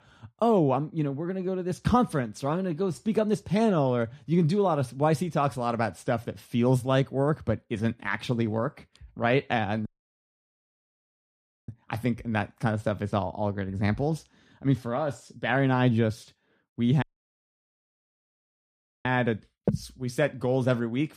oh i'm you know we're going to go to this conference or i'm going to go speak on this panel or you can do a lot of yc talks a lot about stuff that feels like work but isn't actually work right and i think and that kind of stuff is all, all great examples i mean for us barry and i just we had a we set goals every week